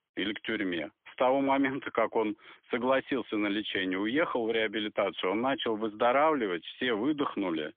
или к тюрьме. С того момента, как он согласился на лечение, уехал в реабилитацию, он начал выздоравливать все выдохнули